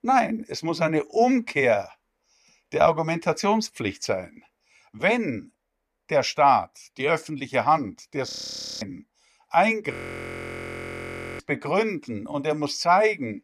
nein, es muss eine Umkehr der Argumentationspflicht sein. Wenn der Staat, die öffentliche Hand, der Souverän eingreift, dies begründen und er muss zeigen,